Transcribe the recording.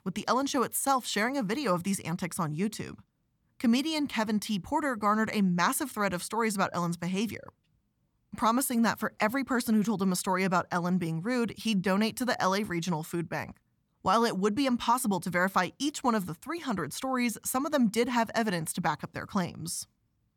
with the ellen show itself sharing a video of these antics on youtube comedian kevin t porter garnered a massive thread of stories about ellen's behavior promising that for every person who told him a story about ellen being rude he'd donate to the la regional food bank while it would be impossible to verify each one of the 300 stories some of them did have evidence to back up their claims